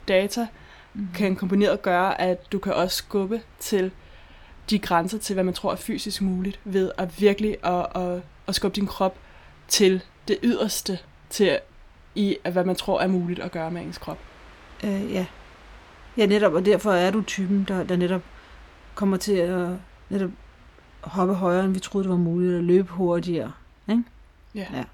data, mm. kan kombineret gøre, at du kan også skubbe til de grænser til, hvad man tror er fysisk muligt, ved at virkelig og, og, og skubbe din krop til det yderste, til i, at hvad man tror, er muligt at gøre med ens krop. Ja. Uh, yeah. Ja netop og derfor er du typen, der, der netop kommer til at netop hoppe højere, end vi troede, det var muligt, eller løbe hurtigere, ikke? Yeah. Ja.